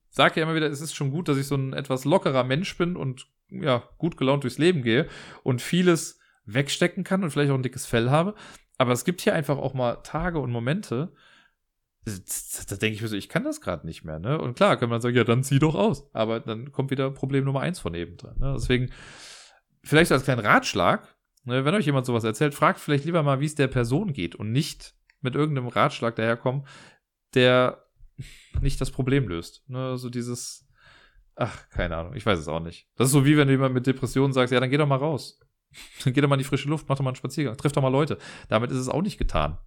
Sag ja immer wieder, es ist schon gut, dass ich so ein etwas lockerer Mensch bin und ja gut gelaunt durchs Leben gehe und vieles wegstecken kann und vielleicht auch ein dickes Fell habe. Aber es gibt hier einfach auch mal Tage und Momente, da denke ich mir so, ich kann das gerade nicht mehr. Ne? Und klar, kann man sagen, ja, dann zieh doch aus. Aber dann kommt wieder Problem Nummer eins von eben drin. Ne? Deswegen vielleicht als kleinen Ratschlag, wenn euch jemand sowas erzählt, fragt vielleicht lieber mal, wie es der Person geht und nicht mit irgendeinem Ratschlag daherkommen, der nicht das Problem löst, ne, so also dieses, ach, keine Ahnung, ich weiß es auch nicht, das ist so wie, wenn jemand mit Depressionen sagt, ja, dann geh doch mal raus, dann geh doch mal in die frische Luft, mach doch mal einen Spaziergang, triff doch mal Leute, damit ist es auch nicht getan,